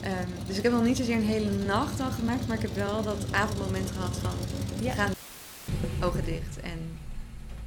dus ik heb wel niet zozeer een hele nacht al gemaakt, maar ik heb wel dat avondmoment gehad van ja. gaan ogen dicht. En